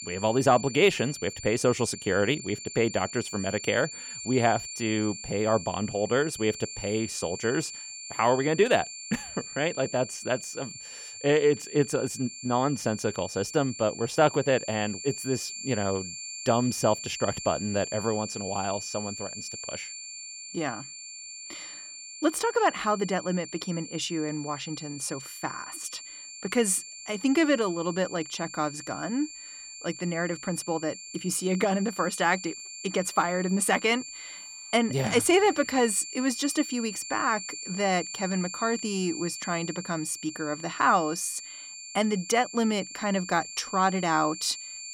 we have all these obligations we have to pay social security we have to pay doctors for medicare we have to pay our bondholders we have to pay soldiers how are we going to do that. right like that's that's a, it's it's a, it's a nonsensical system but we're stuck with it and it's this you know dumb self-destruct button that every once in a while someone threatens to push yeah let's talk about how the debt limit became an issue in washington so fast because i think of it a little bit like chekhov's gun like the narrative principle that if you see a gun in the first act it, it gets fired in the second and yeah. I say that because it was just a few weeks back that Kevin McCarthy was trying to become speaker of the house and the debt limit kind of got trotted out